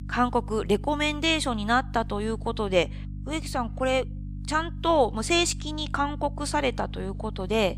韓国レコメンデーションになったということで、植木さん、これ、ちゃんと正式に勧告されたということで